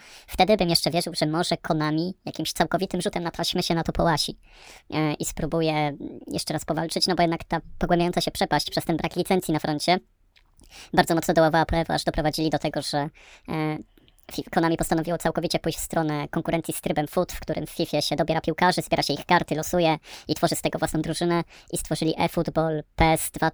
Wtedy bym jeszcze wierzył, że może Konami jakimś całkowitym rzutem na taśmę się na to połasi i spróbuję jeszcze raz powalczyć, no bo jednak ta. Pogłębiająca się przepaść przez ten brak licencji na froncie bardzo mocno dołowała prawo, aż doprowadzili do tego, że e, Konami postanowiło całkowicie pójść w stronę konkurencji z trybem fut, w którym w Fifie się dobiera piłkarzy, zbiera się ich karty, losuje i tworzy z tego własną drużynę i stworzyli eFootball PS2000.